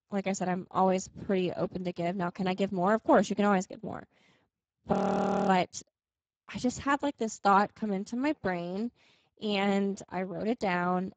like I said, I'm always pretty open to give. Now, can I give more? Of course, you can always give more. But I just had like this thought come into my brain and I wrote it down.